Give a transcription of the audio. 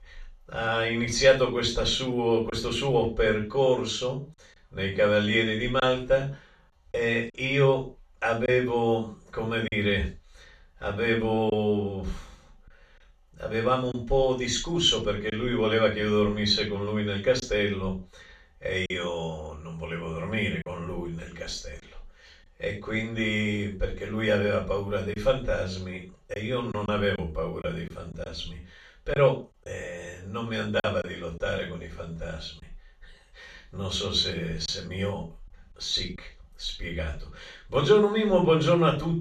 ha iniziato suo, questo suo percorso nei Cavalieri di Malta, eh, io avevo, come dire, avevo... Avevamo un po' discusso perché lui voleva che io dormisse con lui nel castello e io non volevo dormire con lui nel castello. E quindi perché lui aveva paura dei fantasmi e io non avevo paura dei fantasmi. Però eh, non mi andava di lottare con i fantasmi. Non so se, se mio sic spiegato. Buongiorno Mimo, buongiorno a